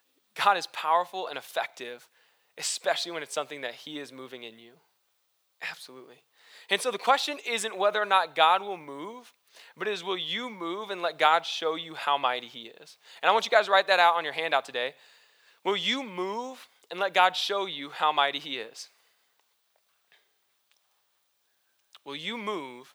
God is powerful and effective, especially when it's something that he is moving in you. Absolutely. And so the question isn't whether or not God will move, but is will you move and let God show you how mighty he is? And I want you guys to write that out on your handout today. Will you move and let God show you how mighty he is? Will you move